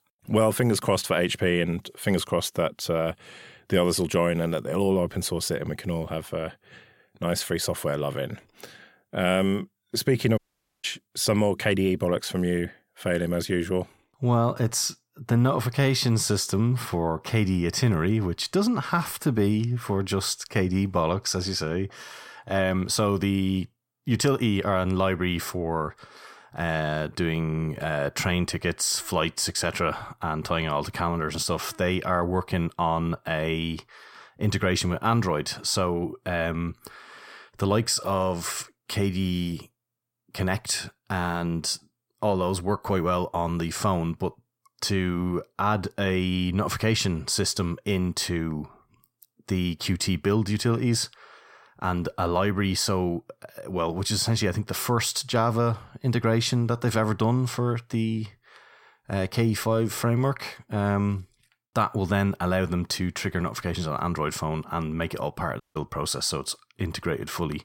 Well, fingers crossed for HP, and fingers crossed that. Uh, the others will join and that they'll all open source it and we can all have a nice free software love in um, speaking of some more KDE bollocks from you him as usual well it's the notification system for KDE itinerary which doesn't have to be for just KDE bollocks as you say um, so the utility and library for uh, doing uh, train tickets, flights, etc., and tying all the calendars and stuff. They are working on a integration with Android. So um, the likes of KD Connect and all those work quite well on the phone. But to add a notification system into the Qt build utilities. And a library, so, well, which is essentially, I think, the first Java integration that they've ever done for the uh, KE5 framework. Um, that will then allow them to trigger notifications on an Android phone and make it all part of build process. So it's integrated fully.